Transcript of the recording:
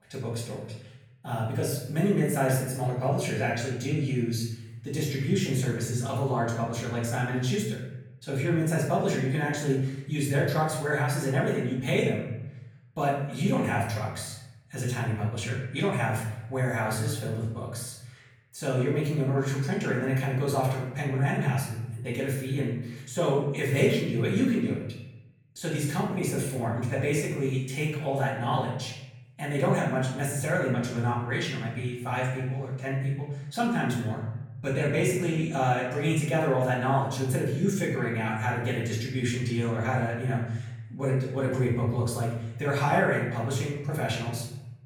to bookstores uh, because many mid-sized and smaller publishers actually do use the distribution services of a large publisher like simon and schuster so if you're a mid-sized publisher you can actually use their trucks warehouses and everything you pay them but you don't have trucks as a tiny publisher you don't have warehouses filled with books So you're making an order to a printer, and then it kind of goes off to Penguin Random House, and and they get a fee. And so if they can do it, you can do it. So these companies have formed that basically take all that knowledge, and they don't have much necessarily much of an operation. It might be five people or ten people, sometimes more. But they're basically uh, bringing together all that knowledge. So instead of you figuring out how to get a distribution deal or how to, you know, what what a great book looks like, they're hiring publishing professionals.